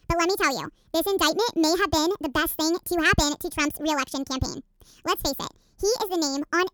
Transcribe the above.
But let me tell you, this indictment may have been the best thing to happen to Trump's reelection campaign. Let's face it he is the name on